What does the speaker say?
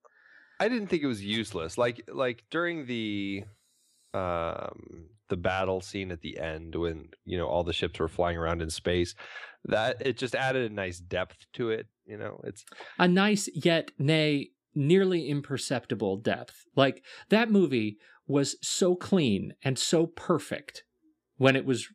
n- I didn't think it was useless. Like like during the um the battle scene at the end when you know all the ships were flying around in space that it just added a nice depth to it, you know. It's a nice yet nay nearly imperceptible depth. Like that movie was so clean and so perfect when it was